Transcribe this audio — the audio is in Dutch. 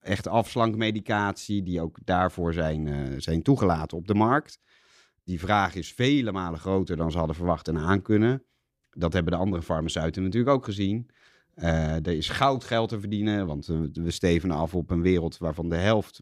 echt afslankmedicatie, die ook daarvoor zijn, uh, zijn toegelaten op de markt. Die vraag is vele malen groter dan ze hadden verwacht en aankunnen. Dat hebben de andere farmaceuten natuurlijk ook gezien. Uh, er is goud geld te verdienen. Want we steven af op een wereld waarvan de helft,